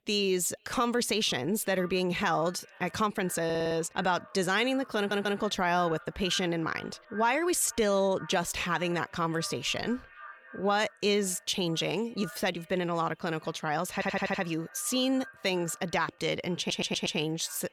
these conversations that are being held at conferences about designing the clinical trial with the patient in mind. Why are we still just having that conversation? What is changing? You've said you've been in a lot of clinical trials. Have you seen things adapted and changed